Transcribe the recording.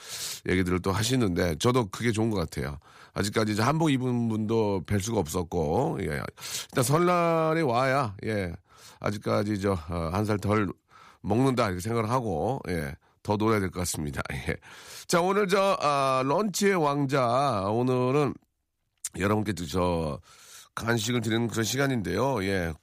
얘기들을 또 하시는데, 저도 그게 좋은 것 같아요. 아직까지 한복 입은 분도 뵐 수가 없었고 예. 일단 설날이 와야 예. 아직까지 저한살덜 먹는다 이렇게 생각을 하고 예. 더 놀아야 될것 같습니다 예. 자 오늘 저 아, 런치의 왕자 오늘은 여러분께저 간식을 드리는 그런 시간인데요 예.